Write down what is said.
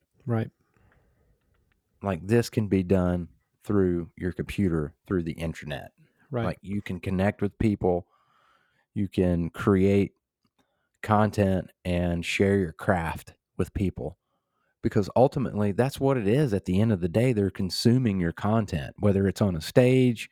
Right. Like this can be done through your computer, through the internet. Right. Like you can connect with people, you can create content and share your craft with people because ultimately that's what it is at the end of the day. They're consuming your content, whether it's on a stage